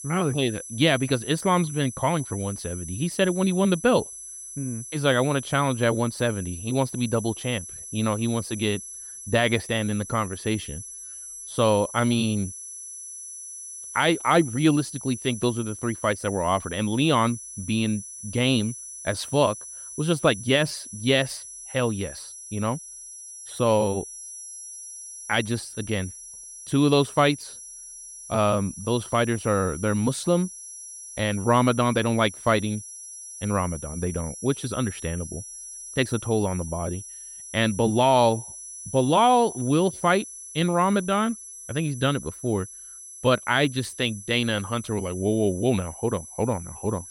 Really? Yeah, because Islam's been calling for 170. He said it when he won the belt. Hmm. He's like, I want to challenge at 170. He wants to be double champ. You know, he wants to get Dagestan in the conversation. So, I mean, I I realistically think those are the three fights that were offered. And Leon being game as fuck. It was just like yes yes hell yes you know so I just again two of those fights um those fighters are they're Muslim and Ramadan they don't like fighting in Ramadan they don't which is understandable it takes a toll on the body and Bilal Bilal will fight in Ramadan I think he's done it before but I just think Dana and Hunter were like whoa whoa whoa now hold on hold on now hold on